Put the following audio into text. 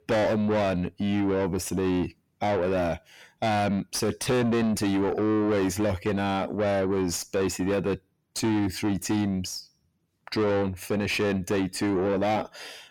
bottom one you were obviously out of there um, so it turned into you were always looking at where was basically the other two three teams drawn finishing day two all of that